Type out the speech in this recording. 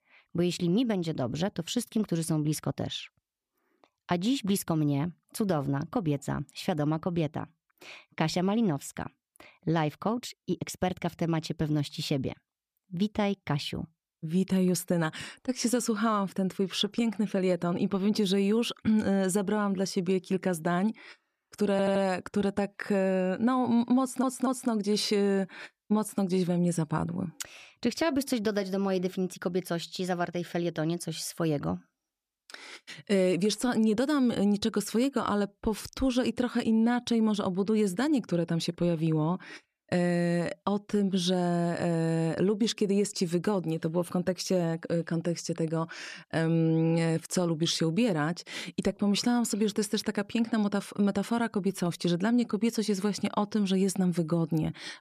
bo jeśli mi będzie dobrze, to wszystkim, którzy są blisko też. A dziś blisko mnie cudowna, kobieca, świadoma kobieta Kasia Malinowska, life coach i ekspertka w temacie pewności siebie. Witaj, Kasiu. Witaj Justyna. Tak się zasłuchałam w ten twój przepiękny felieton i powiem ci, że już zabrałam dla siebie kilka zdań, które, które tak no, mocno, gdzieś, mocno gdzieś we mnie zapadły. Czy chciałabyś coś dodać do mojej definicji kobiecości zawartej w felietonie? Coś swojego? Wiesz co, nie dodam niczego swojego, ale powtórzę i trochę inaczej może obuduję zdanie, które tam się pojawiło. O tym, że lubisz, kiedy jest ci wygodnie. To było w kontekście, kontekście tego, w co lubisz się ubierać. I tak pomyślałam sobie, że to jest też taka piękna metafora kobiecości: że dla mnie kobiecość jest właśnie o tym, że jest nam wygodnie,